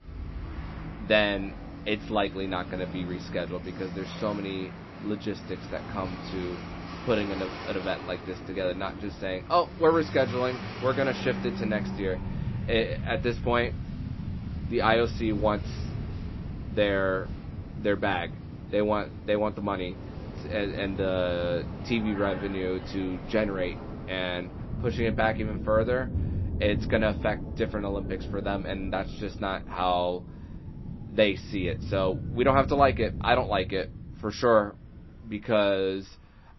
then it's likely not going to be rescheduled because there's so many logistics that come to putting an, a, an event like this together not just saying oh we're rescheduling we're going to shift it to next year it, at this point the IOC wants their their bag they want they want the money and, and the tv revenue to generate and pushing it back even further it's going to affect different olympics for them and that's just not how they see it so we don't have to like it i don't like it for sure because